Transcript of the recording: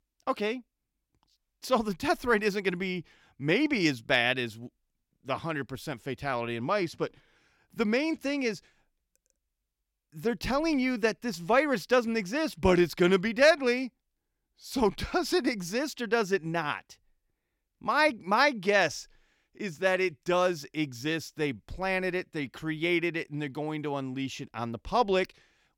okay so the death rate isn't going to be maybe as bad as the 100% fatality in mice but the main thing is they're telling you that this virus doesn't exist, but it's going to be deadly. So, does it exist or does it not? my My guess is that it does exist. They planted it. They created it, and they're going to unleash it on the public